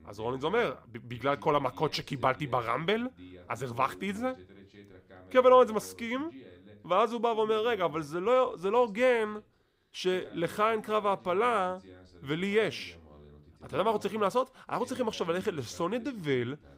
אז רולינס אומר, בגלל כל המכות שקיבלתי ברמבל, אז הרווחתי את זה? קווי לומנס מסכים, ואז הוא בא ואומר, רגע, אבל זה לא הוגן לא שלך אין קרב ההפלה ולי יש. אתה יודע מה אנחנו צריכים לעשות? אנחנו צריכים עכשיו ללכת לסוני דה ויל